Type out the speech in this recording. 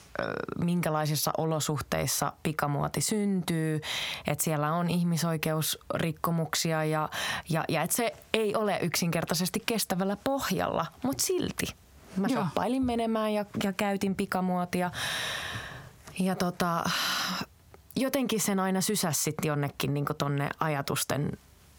minkälaisissa olosuhteissa pikamuoti syntyy, että siellä on ihmisoikeusrikkomuksia ja, ja, ja että se ei ole yksinkertaisesti kestävällä pohjalla, mutta silti. Mä Joo. soppailin menemään ja, ja käytin pikamuotia ja tota, jotenkin sen aina sysäs jonnekin niin tonne ajatusten